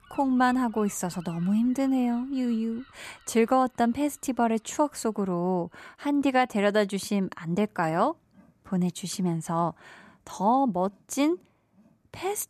하고 있어서 너무 힘드네요 유유 즐거웠던 페스티벌의 추억 속으로 한디가 데려다 주심 안될까요 보내주시면서 더 멋진